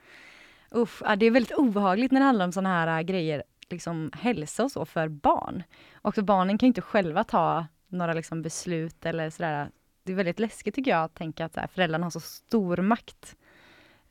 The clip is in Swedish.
Ja. det är väldigt obehagligt när det handlar om sådana här grejer, liksom hälsa och så för barn. och så barnen kan inte själva ta några liksom beslut eller sådär. Det är väldigt läskigt tycker jag, att tänka att så här föräldrarna har så stor makt